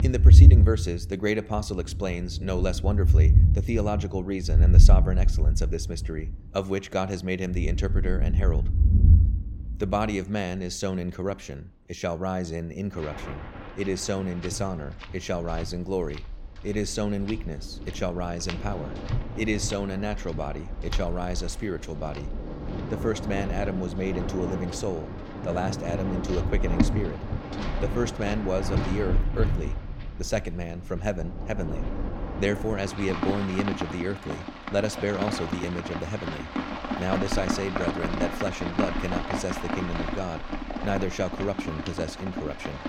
in the preceding verses the great apostle explains no less wonderfully the theological reason and the sovereign excellence of this mystery of which god has made him the interpreter and herald the body of man is sown in corruption, it shall rise in incorruption. It is sown in dishonor, it shall rise in glory. It is sown in weakness, it shall rise in power. It is sown a natural body, it shall rise a spiritual body. The first man, Adam, was made into a living soul, the last Adam into a quickening spirit. The first man was of the earth, earthly, the second man, from heaven, heavenly. Therefore, as we have borne the image of the earthly, let us bear also the image of the heavenly. Now, this I say, brethren, that flesh and blood cannot possess the kingdom of God, neither shall corruption possess incorruption.